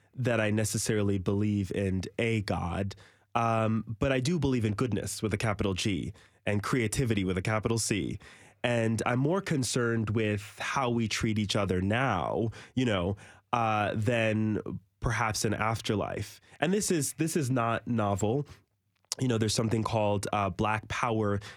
that I necessarily believe in a God, um, but I do believe in goodness with a capital G and creativity with a capital C, and I'm more concerned with how we treat each other now, you know, uh, than perhaps an afterlife. And this is this is not novel, you know. There's something called uh, Black Power